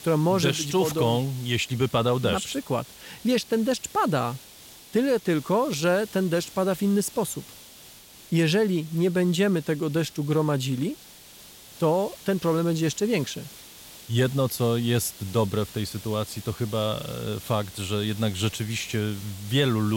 może deszczówką, być deszczówką, jeśli by padał deszcz. Na przykład. Wiesz, ten deszcz pada. Tyle tylko, że ten deszcz pada w inny sposób. Jeżeli nie będziemy tego deszczu gromadzili, to ten problem będzie jeszcze większy. Jedno, co jest dobre w tej sytuacji, to chyba fakt, że jednak rzeczywiście wielu